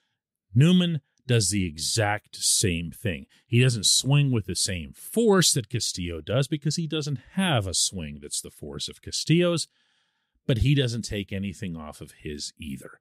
Newman does the exact same thing. He doesn't swing with the same force that Castillo does because he doesn't have a swing that's the force of Castillo's, but he doesn't take anything off of his either.